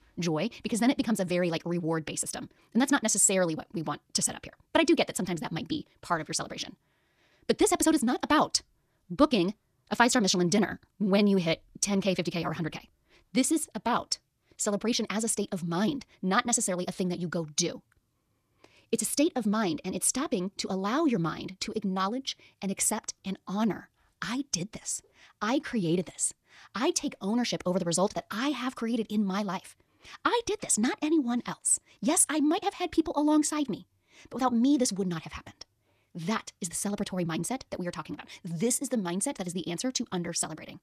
joy because then it becomes a very like reward based system. And that's not necessarily what we want to set up here. But I do get that sometimes that might be part of your celebration. But this episode is not about booking a five star Michelin dinner when you hit 10K, 50K, or 100K. This is about celebration as a state of mind, not necessarily a thing that you go do. It's a state of mind, and it's stopping to allow your mind to acknowledge and accept and honor. I did this, I created this, I take ownership over the result that I have created in my life. I did this, not anyone else. Yes, I might have had people alongside me, but without me, this would not have happened. That is the celebratory mindset that we are talking about. This is the mindset that is the answer to under celebrating.